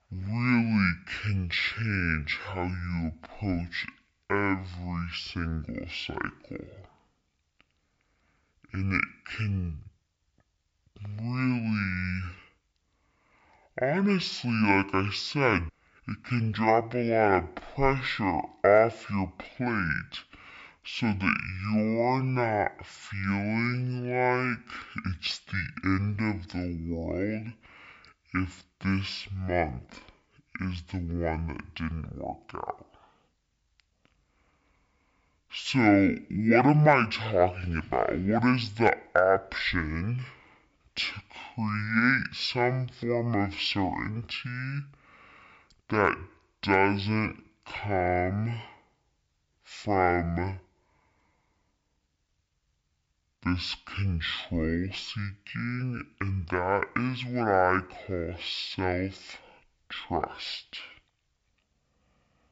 really can change how you approach every single cycle. And it can really, honestly, like I said, it can drop a lot of pressure off your plate so that you're not feeling like it's the end of the world if this month is the one that didn't work out. So, what am I talking about? What is the option to create some form of certainty that doesn't come from this control seeking? And that is what I call self trust.